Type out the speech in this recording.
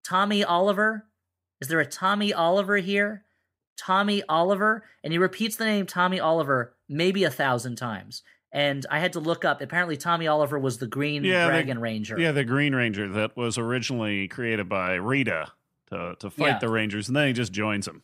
tommy oliver is there a tommy oliver here tommy oliver and he repeats the name tommy oliver maybe a thousand times and I had to look up. Apparently, Tommy Oliver was the Green yeah, Dragon the, Ranger. Yeah, the Green Ranger that was originally created by Rita to, to fight yeah. the Rangers, and then he just joins them.